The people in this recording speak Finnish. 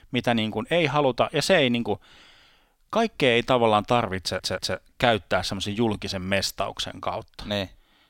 mitä niin kuin ei haluta, ja se ei niin kuin, kaikkea ei tavallaan tarvitse käyttää julkisen mestauksen kautta. Niin.